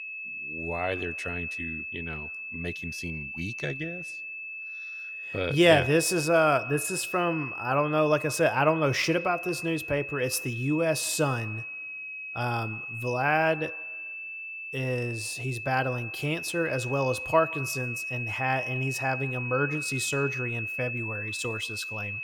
why they're trying to you know make him seem weak i guess but, yeah, yeah this is uh this is from i don't know like i said i don't know shit about this newspaper it's the us sun um vlad is he's battling cancer as well as parkinsons and ha- and he's having emergency surgery in february sources claim